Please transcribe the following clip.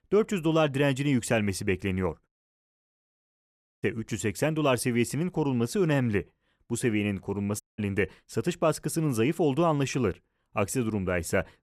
dolar direncine yükselmesi bekleniyor. ise 380 dolar seviyesinin korunması önemli. Bu seviyenin korunması halinde satış baskısının zayıf olduğu anlaşılır. Aksi durumda ise